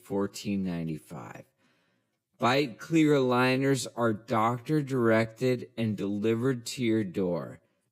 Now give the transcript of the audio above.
$14.95. Bite Clear Liners are doctor directed and delivered to your door.